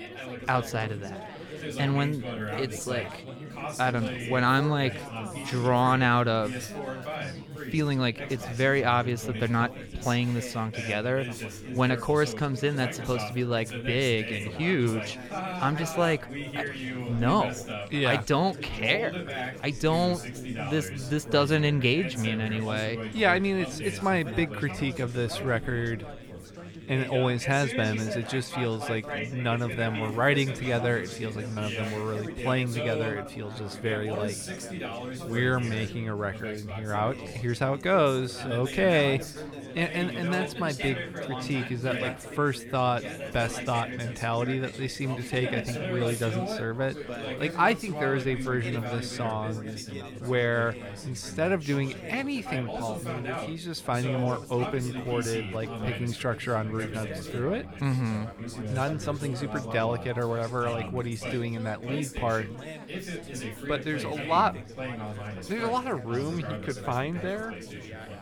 outside of that. And when it's like, I don't know, when I'm like drawn out of feeling like it's very obvious that they're not playing this song together, when a chorus comes in that's supposed to be like big and huge, I'm just like, I, no yeah. I don't care i don't this this doesn't engage me in any way yeah i mean it's it's my big critique of this record and it always has been is it just feels like none of them were writing together it feels like none of them were really playing together it feels just very like we're making a record and here out here's how it goes okay and, and and that's my big critique is that like first thought, Best thought mentality that they seem to take, I think, really doesn't serve it. Like, I think there is a version of this song where instead of doing anything palm muted, he's just finding a more open corded, like, picking structure on root nuts through it. Mm-hmm. Not in something super delicate or whatever, like what he's doing in that lead part. But there's a lot, there's a lot of room he could find there